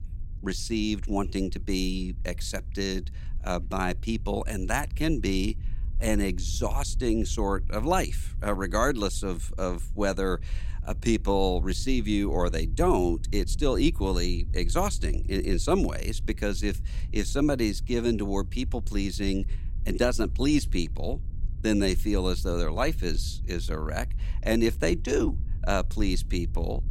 received wanting to be accepted uh, by people and that can be an exhausting sort of life, uh, regardless of, of whether uh, people receive you or they don't, it's still equally exhausting in, in some ways. Because if, if somebody's given toward people pleasing and doesn't please people, then they feel as though their life is, is a wreck. And if they do, uh, please people